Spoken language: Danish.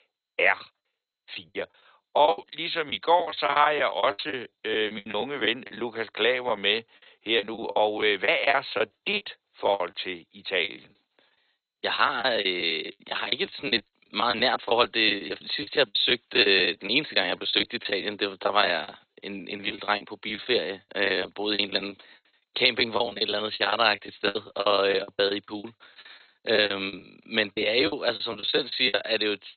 R4. Og ligesom i går, så har jeg også øh, min unge ven, Lukas Klaver, med her nu. Og øh, hvad er så dit forhold til Italien? Jeg har, øh, jeg har ikke et sådan et meget nært forhold. Det, jeg Sidst jeg har besøgt, øh, Den eneste gang jeg besøgte Italien, det, der var jeg en, en lille dreng på bilferie. Øh, boede i en eller anden campingvogn, et eller andet charteragtigt sted, og, øh, og bad i pool. Øhm, men det er jo, altså som du selv siger, er det jo et, et,